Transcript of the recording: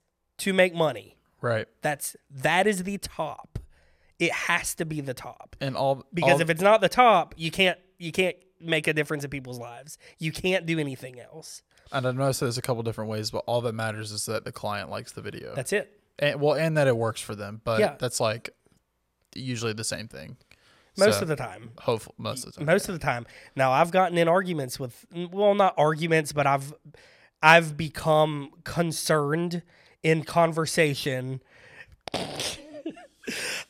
to make money? Right. That's that is the top. It has to be the top. And all, all because the, if it's not the top, you can't you can't make a difference in people's lives. You can't do anything else. And I know so there's a couple different ways, but all that matters is that the client likes the video. That's it. And well and that it works for them, but yeah. that's like usually the same thing. Most so, of the time. Hopefully most of the time. Most yeah. of the time. Now, I've gotten in arguments with well not arguments, but I've I've become concerned in conversation